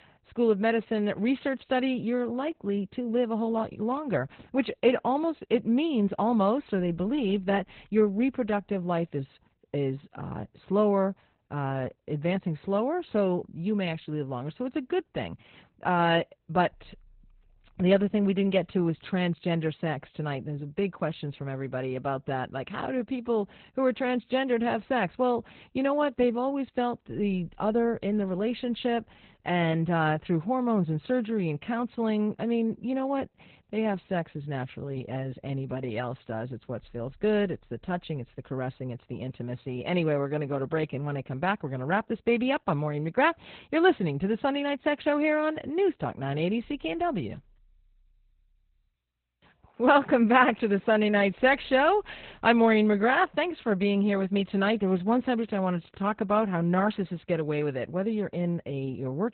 School of Medicine research study, you're likely to live a whole lot longer. Which it almost it means almost, or they believe that your reproductive life is is uh, slower, uh, advancing slower, so you may actually live longer. So it's a good thing, uh, but. The other thing we didn't get to was transgender sex tonight. There's a big questions from everybody about that. Like, how do people who are transgendered have sex? Well, you know what? They've always felt the other in the relationship, and uh, through hormones and surgery and counseling. I mean, you know what? They have sex as naturally as anybody else does. It's what feels good. It's the touching. It's the caressing. It's the intimacy. Anyway, we're going to go to break, and when I come back, we're going to wrap this baby up. I'm Maureen McGrath. You're listening to the Sunday Night Sex Show here on News Talk 980, CKNW. Welcome back to the Sunday Night Sex Show. I'm Maureen McGrath. Thanks for being here with me tonight. There was one subject I wanted to talk about, how narcissists get away with it. Whether you're in a you're